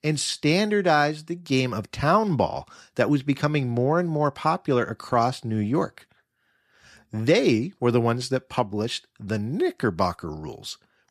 and standardize the game of town ball that was becoming more and more popular across New York. They were the ones that published the Knickerbocker rules,